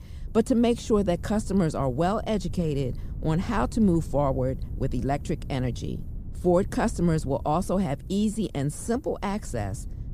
but to make sure that customers are well educated on how to move forward with electric energy. Ford customers will also have easy and simple access.